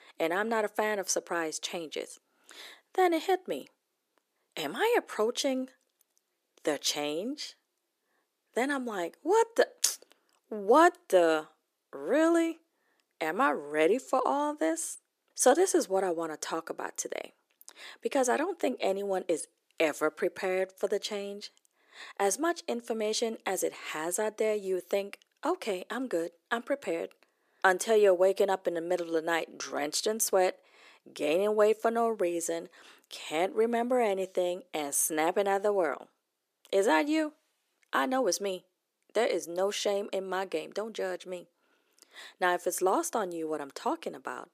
And I'm not a fan of surprise changes. Then it hit me Am I approaching the change? Then I'm like, what the? What the really? Am I ready for all this? So this is what I want to talk about today. Because I don't think anyone is ever prepared for the change. As much information as it has out there you think, okay, I'm good, I'm prepared. Until you're waking up in the middle of the night drenched in sweat, gaining weight for no reason, can't remember anything, and snapping at the world. Is that you? I know it's me. There is no shame in my game, don't judge me. Now if it's lost on you what I'm talking about,